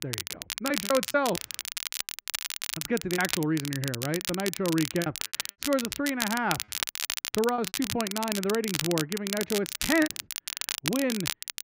there you go. Nitro itself. Let's get to the actual reason you're here, right? The Nitro recap. It scores a 3.5 to Raw's 2.9 in the ratings war, giving Nitro its 10th win